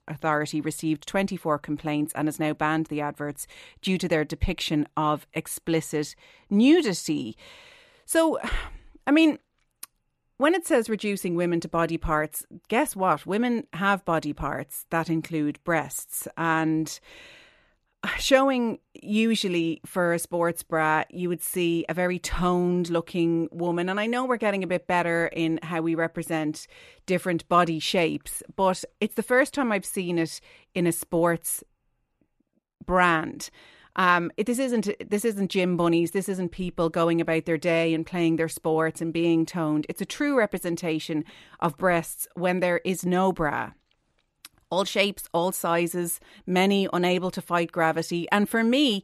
authority received 24 complaints and has now banned the adverts due to their depiction of explicit nudity. So, I mean, when it says reducing women to body parts, guess what? Women have body parts that include breasts. And Showing usually for a sports bra, you would see a very toned-looking woman, and I know we're getting a bit better in how we represent different body shapes, but it's the first time I've seen it in a sports brand. Um, it, this isn't this isn't gym bunnies. This isn't people going about their day and playing their sports and being toned. It's a true representation of breasts when there is no bra. All shapes, all sizes, many unable to fight gravity. And for me,